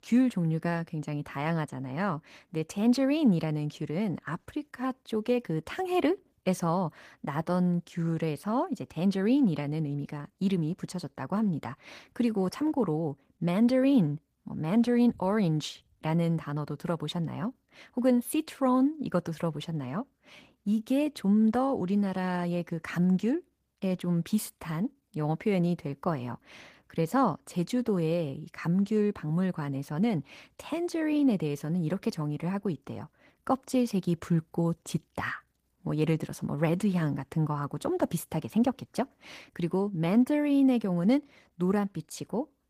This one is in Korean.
귤 종류가 굉장히 다양하잖아요. 네, 탠저린이라는 귤은 아프리카 쪽의그탕헤르에서 나던 귤에서 이제 댄저린이라는 의미가, 이름이 붙여졌다고 합니다. 그리고 참고로, mandarin, m a n 라는 단어도 들어보셨나요? 혹은 citron 이것도 들어보셨나요? 이게 좀더 우리나라의 그 감귤에 좀 비슷한 영어 표현이 될 거예요. 그래서 제주도의 감귤 박물관에서는 i 저린에 대해서는 이렇게 정의를 하고 있대요. 껍질색이 붉고 짙다. 뭐 예를 들어서 뭐 레드향 같은 거하고 좀더 비슷하게 생겼겠죠? 그리고 mandarin의 경우는 노란빛이고